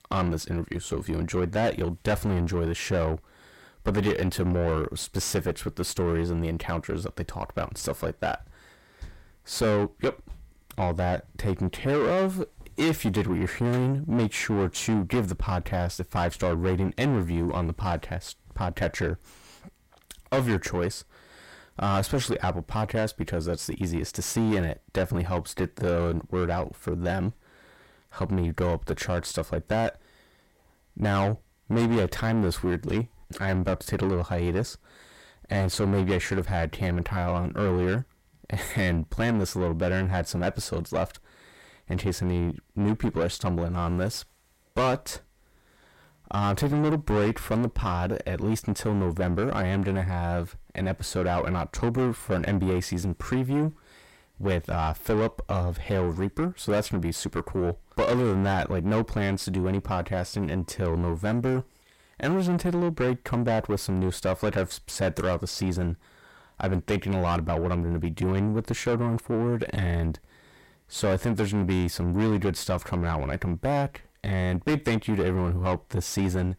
on this interview. So, if you enjoyed that, you'll definitely enjoy the show. But they get into more specifics with the stories and the encounters that they talked about and stuff like that. So, yep, all that taken care of. If you did what you're hearing, make sure to give the podcast a five star rating and review on the podcast, Podcatcher of your choice, uh, especially Apple Podcasts, because that's the easiest to see and it definitely helps get the word out for them. Help me go up the chart, stuff like that. Now, maybe I timed this weirdly i'm about to take a little hiatus and so maybe i should have had tam and tile on earlier and planned this a little better and had some episodes left in case any new people are stumbling on this but i'm uh, taking a little break from the pod at least until november i am going to have an episode out in october for an nba season preview with uh, philip of hail reaper so that's going to be super cool but other than that like no plans to do any podcasting until november and we're just going to take a little break, come back with some new stuff. Like I've said throughout the season, I've been thinking a lot about what I'm going to be doing with the show going forward. And so I think there's going to be some really good stuff coming out when I come back. And big thank you to everyone who helped this season.